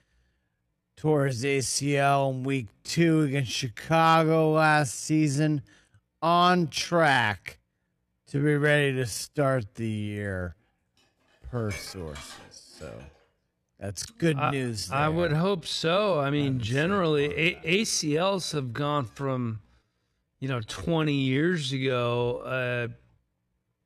tore his ACL in week two against Chicago last season. On track to be ready to start the year, per sources. So that's good news. I, there. I would hope so. I mean, Adam generally, a- ACLs have gone from you know 20 years ago. Uh,